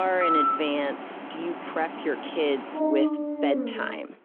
in advance do you prep your kids with bedtime?